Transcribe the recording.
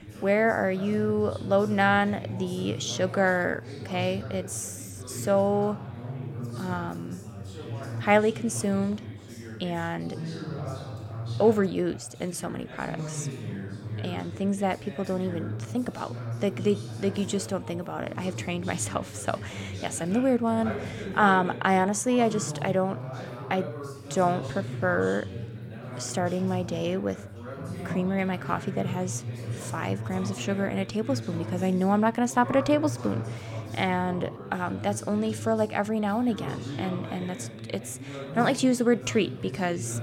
where are you loading on the sugar okay it's so um highly consumed and overused in so many products and things that people don't even think about like they like you just don't think about it i have trained myself so yes i'm the weird one um i honestly i just i don't don't prefer starting my day with creamer in my coffee that has five grams of sugar in a tablespoon because I know I'm not going to stop at a tablespoon, and um, that's only for like every now and again. And and that's it's. I don't like to use the word treat because